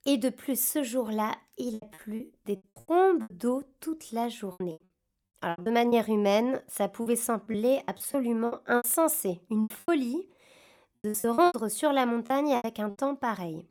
Et de plus, ce jour-là, il a plu des trombes d'eau toute la journée. Alors de manière humaine, ça pouvait sembler absolument insensé, une folie, de se rendre sur la montagne avec un temps pareil.